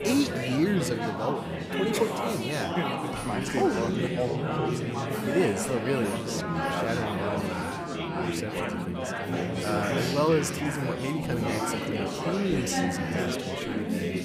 eight years of development 2014 yeah mindscape all over the place this. it is well, really just shattering a lot of my perceptions of things uh, as well as teasing what may be coming next including a premium season pass to ensure the game